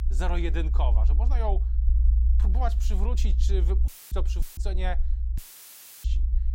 zero-jedynkowa, że można ją próbować przywrócić, czy wymusić to przywrócenie trochę części.